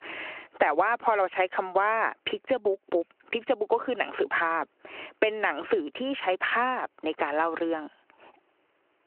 ะแต่ว่าพอเราใช้คำว่า Picture Book ปุ๊บ u r e Book ก็คือหนังสือภาพเป็นหนังสือที่ใช้ภาพในการเล่าเรื่อง